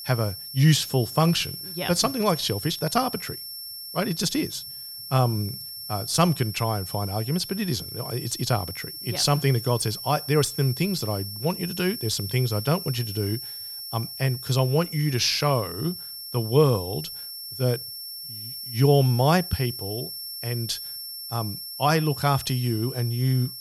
have a useful function. Yep. But something like shellfish, that's arbitrary, right? It just is. Um, uh, some can try and find arguments, but it isn't. It's, it's arbitrary. It's yep. something that God says. I there are some things that I want you to do. There's some things I don't want you to do, um, and because I want you to show the world that you're my people, and um, I look after you, and you